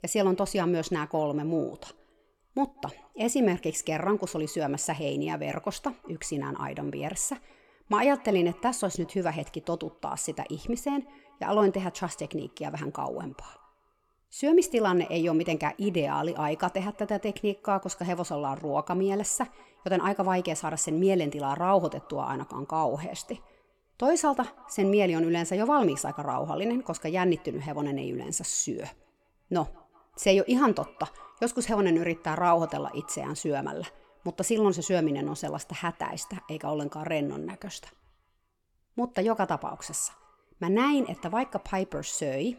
siellä on tosiaan myös nämä kolme muuta. Mutta esimerkiksi kerran, kun se oli syömässä heiniä verkosta yksinään aidan vieressä, mä ajattelin, että tässä olisi nyt hyvä hetki totuttaa sitä ihmiseen, ja aloin tehdä trust vähän kauempaa. Syömistilanne ei ole mitenkään ideaali aika tehdä tätä tekniikkaa, koska hevosolla on ruokamielessä, joten aika vaikea saada sen mielentilaa rauhoitettua ainakaan kauheasti. Toisaalta sen mieli on yleensä jo valmiiksi aika rauhallinen, koska jännittynyt hevonen ei yleensä syö. No, se ei ole ihan totta. Joskus hevonen yrittää rauhoitella itseään syömällä, mutta silloin se syöminen on sellaista hätäistä eikä ollenkaan rennon näköistä. Mutta joka tapauksessa. Mä näin, että vaikka Piper söi,